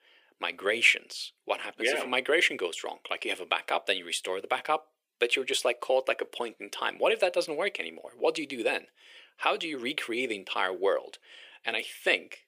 migrations. What happens yeah. if a migration goes wrong? Like you have a backup, then you restore the backup, but you're just like caught like a point in time. What if that doesn't work anymore? What do you do then? How do you recreate the entire world? And I think